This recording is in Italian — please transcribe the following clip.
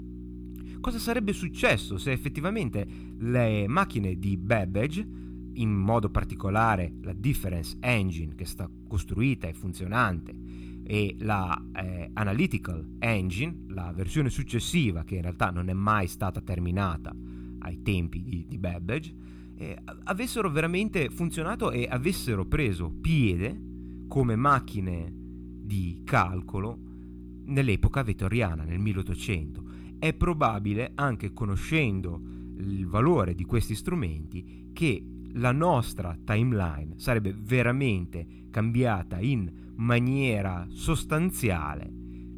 cosa sarebbe successo se effettivamente le macchine di Babbage in modo particolare la Difference Engine che sta costruita e funzionante e la eh, Analytical Engine, la versione successiva che in realtà non è mai stata terminata ai tempi di, di Babbage, eh, avessero veramente funzionato e avessero preso piede come macchine di calcolo nell'epoca vettoriana, nel 1800. È probabile, anche conoscendo il valore di questi strumenti, che la nostra timeline sarebbe veramente cambiata in maniera sostanziale,